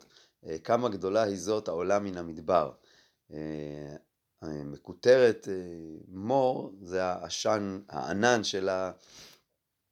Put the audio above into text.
כמה גדולה היא זאת העולה מן המדבר. המקוטרת מור זה העשן הענן שלה,